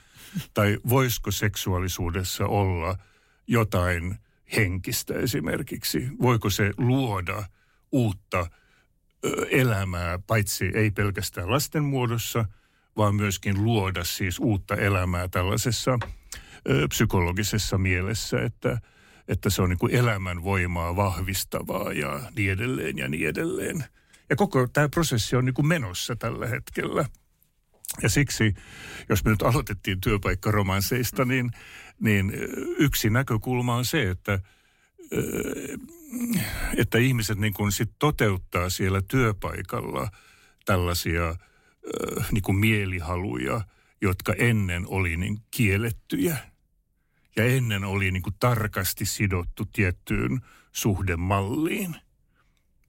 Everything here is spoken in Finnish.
tai voisiko seksuaalisuudessa olla jotain henkistä esimerkiksi? Voiko se luoda uutta elämää, paitsi ei pelkästään lastenmuodossa, vaan myöskin luoda siis uutta elämää tällaisessa psykologisessa mielessä, että että se on niin elämän voimaa vahvistavaa ja niin edelleen ja niin edelleen. Ja koko tämä prosessi on niin menossa tällä hetkellä. Ja siksi, jos me nyt aloitettiin työpaikkaromanseista, niin, niin yksi näkökulma on se, että, että ihmiset niin kuin sit toteuttaa siellä työpaikalla tällaisia niin kuin mielihaluja, jotka ennen oli niin kiellettyjä. Ja ennen oli niin kuin tarkasti sidottu tiettyyn suhdemalliin.